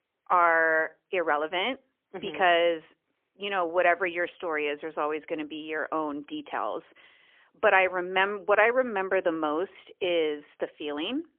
are irrelevant mm-hmm. because you know whatever your story is there's always going to be your own details but i remember what i remember the most is the feeling